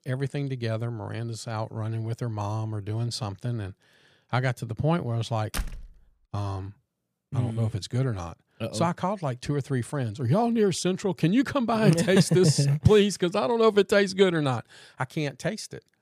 everything together. Miranda's out running with her mom or doing something, and I got to the point where I was like, um, "I don't mm-hmm. know if it's good or not." Uh-oh. So I called like two or three friends. Are y'all near Central? Can you come by and taste this, please? Because I don't know if it tastes good or not. I can't taste it.